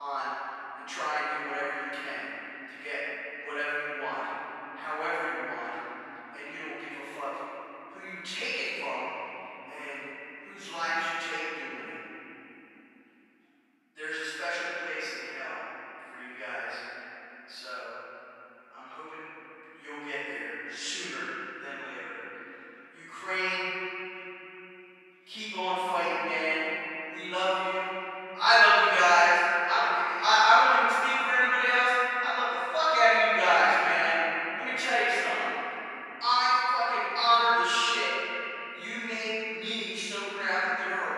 and try and do whatever you can to get whatever you want, however you want. And you don't give a fuck who you take it from and whose lives you take doing it. There's a special place in hell for you guys. So I'm hoping you'll get there sooner than later. Ukraine keep on fighting man. We love you. I love you guys. I don't get, I, I won't even speak for anybody else. I love the fuck out of you guys, man. Let me tell you something. I fucking honor the shit. You make me so proud that there are